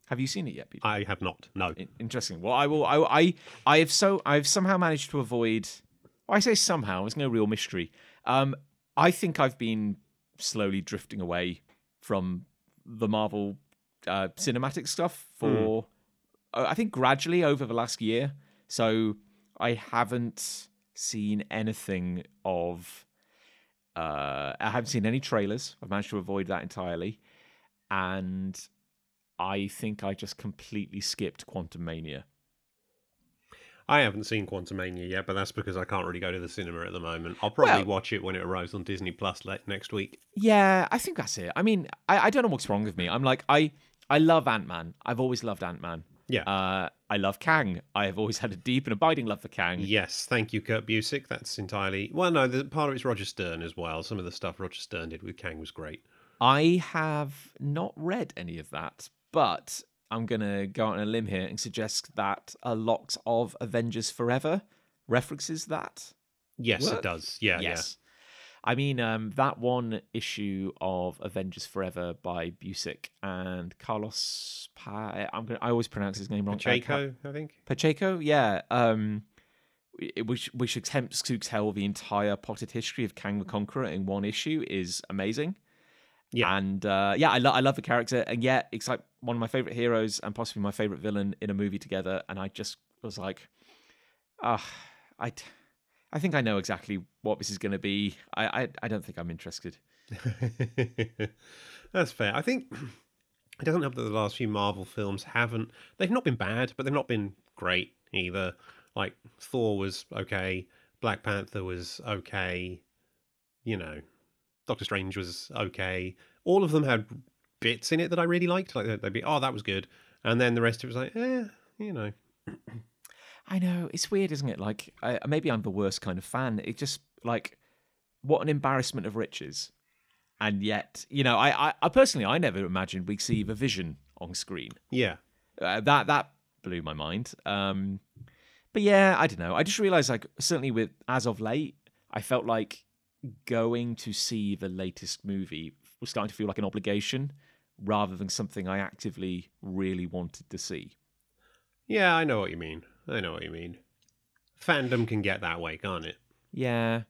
have you seen it yet, Peter? I have not. No. In- interesting. Well, I will. I, I have so I've somehow managed to avoid. Well, I say somehow. It's no real mystery. Um, I think I've been slowly drifting away from the Marvel uh, cinematic stuff for. Mm. I think gradually over the last year. So I haven't seen anything of uh i haven't seen any trailers i've managed to avoid that entirely and i think i just completely skipped quantum mania i haven't seen quantum mania yet but that's because i can't really go to the cinema at the moment i'll probably well, watch it when it arrives on disney plus next week yeah i think that's it i mean I, I don't know what's wrong with me i'm like i i love ant-man i've always loved ant-man yeah, uh, I love Kang. I have always had a deep and abiding love for Kang. Yes, thank you, Kurt Busick. That's entirely well. No, the part of it's Roger Stern as well. Some of the stuff Roger Stern did with Kang was great. I have not read any of that, but I'm gonna go on a limb here and suggest that a lot of Avengers Forever references that. Yes, what? it does. Yeah, yes. Yeah. I mean um, that one issue of Avengers Forever by Busick and Carlos. Pa- i I always pronounce his name wrong. Pacheco, Ka- I think. Pacheco, yeah. Um, it, which which attempts to tell the entire potted history of Kang the Conqueror in one issue is amazing. Yeah, and uh, yeah, I, lo- I love the character, and yet it's like one of my favorite heroes and possibly my favorite villain in a movie together. And I just was like, ah, oh, I. T- I think I know exactly what this is going to be. I I, I don't think I'm interested. That's fair. I think it doesn't help that the last few Marvel films haven't. They've not been bad, but they've not been great either. Like, Thor was okay. Black Panther was okay. You know, Doctor Strange was okay. All of them had bits in it that I really liked. Like, they'd be, oh, that was good. And then the rest of it was like, eh, you know. i know it's weird, isn't it? like, I, maybe i'm the worst kind of fan. it's just like what an embarrassment of riches. and yet, you know, i, I, I personally, i never imagined we'd see the vision on screen. yeah, uh, that, that blew my mind. Um, but yeah, i don't know. i just realized like, certainly with as of late, i felt like going to see the latest movie was starting to feel like an obligation rather than something i actively really wanted to see. yeah, i know what you mean i know what you mean fandom can get that way can't it yeah